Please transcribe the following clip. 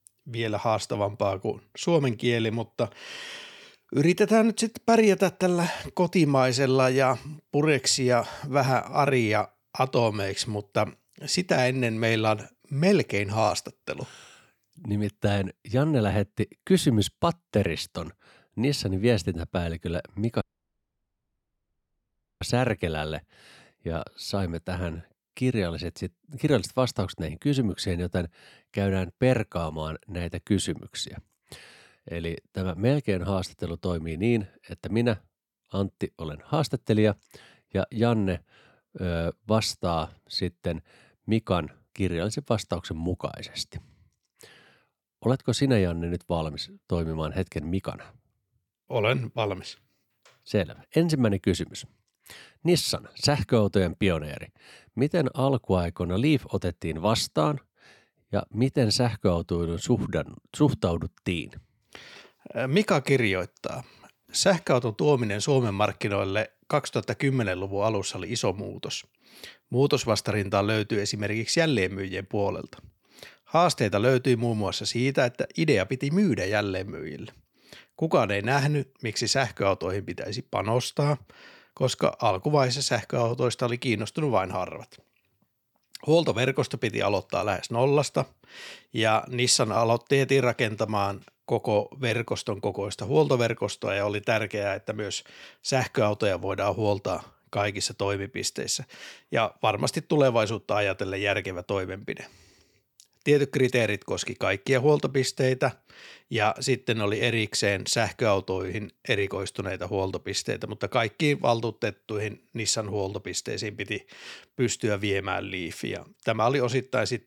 vielä haastavampaa kuin suomen kieli, mutta yritetään nyt sitten pärjätä tällä kotimaisella ja pureksia vähän aria atomeiksi, mutta sitä ennen meillä on melkein haastattelu. Nimittäin Janne lähetti kysymyspatteriston Nissan viestintäpäällikölle Mika Särkelälle ja saimme tähän kirjalliset, kirjalliset vastaukset näihin kysymyksiin, joten käydään perkaamaan näitä kysymyksiä. Eli tämä melkein haastattelu toimii niin, että minä Antti olen haastattelija ja Janne ö, vastaa sitten Mikan kirjallisen vastauksen mukaisesti. Oletko sinä, Janne, nyt valmis toimimaan hetken Mikana? Olen valmis. Selvä. Ensimmäinen kysymys. Nissan, sähköautojen pioneeri. Miten alkuaikoina Leaf otettiin vastaan ja miten sähköautoiluun suhtauduttiin? Mika kirjoittaa. Sähköauton tuominen Suomen markkinoille 2010-luvun alussa oli iso muutos. Muutosvastarintaa löytyy esimerkiksi jälleenmyyjien puolelta. Haasteita löytyi muun muassa siitä, että idea piti myydä jälleenmyyjille. Kukaan ei nähnyt, miksi sähköautoihin pitäisi panostaa, koska alkuvaiheessa sähköautoista oli kiinnostunut vain harvat. Huoltoverkosto piti aloittaa lähes nollasta ja Nissan aloitti heti rakentamaan koko verkoston kokoista huoltoverkostoa ja oli tärkeää, että myös sähköautoja voidaan huoltaa kaikissa toimipisteissä ja varmasti tulevaisuutta ajatellen järkevä toimenpide. Tietyt kriteerit koski kaikkia huoltopisteitä ja sitten oli erikseen sähköautoihin erikoistuneita huoltopisteitä, mutta kaikkiin valtuutettuihin Nissan huoltopisteisiin piti pystyä viemään liifiä. Tämä oli osittain